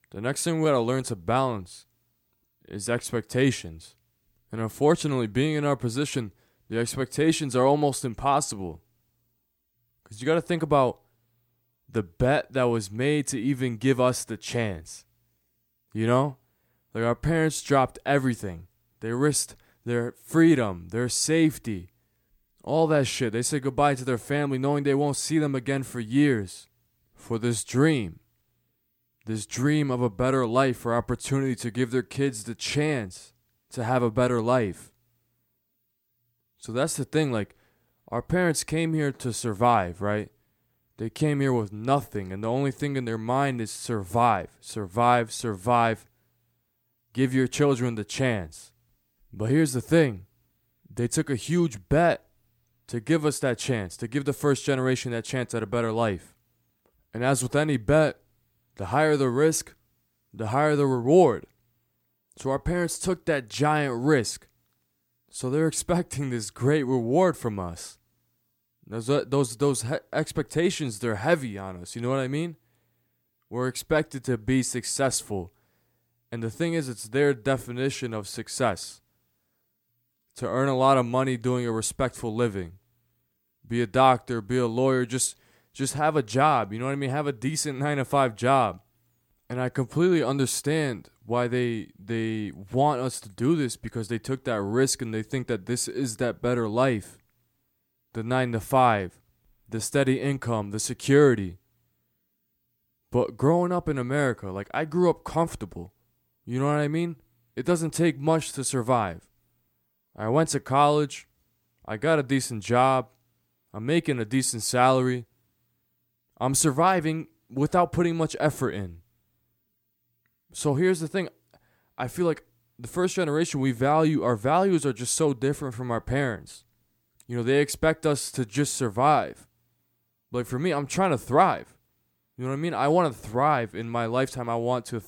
the next thing we're to learn to balance. Is expectations. And unfortunately, being in our position, the expectations are almost impossible. Because you got to think about the bet that was made to even give us the chance. You know? Like our parents dropped everything, they risked their freedom, their safety, all that shit. They said goodbye to their family knowing they won't see them again for years for this dream. This dream of a better life or opportunity to give their kids the chance to have a better life. So that's the thing. Like, our parents came here to survive, right? They came here with nothing. And the only thing in their mind is survive, survive, survive. Give your children the chance. But here's the thing they took a huge bet to give us that chance, to give the first generation that chance at a better life. And as with any bet, the higher the risk the higher the reward so our parents took that giant risk so they're expecting this great reward from us those uh, those those he- expectations they're heavy on us you know what i mean we're expected to be successful and the thing is it's their definition of success to earn a lot of money doing a respectful living be a doctor be a lawyer just just have a job, you know what I mean? Have a decent nine to five job. And I completely understand why they, they want us to do this because they took that risk and they think that this is that better life the nine to five, the steady income, the security. But growing up in America, like I grew up comfortable, you know what I mean? It doesn't take much to survive. I went to college, I got a decent job, I'm making a decent salary. I'm surviving without putting much effort in. So here's the thing, I feel like the first generation we value our values are just so different from our parents. You know, they expect us to just survive. But for me, I'm trying to thrive. You know what I mean? I want to thrive in my lifetime. I want to